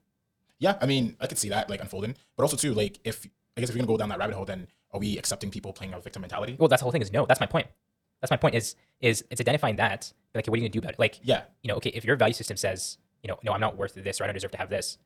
yeah i mean i could see that like unfolding but also too like if i guess if you're going to go down that rabbit hole then are we accepting people playing a victim mentality? Well, that's the whole thing. Is no. That's my point. That's my point. Is is it's identifying that, but like, okay, what are you gonna do about it? Like, yeah, you know, okay, if your value system says, you know, no, I'm not worth this or I don't deserve to have this,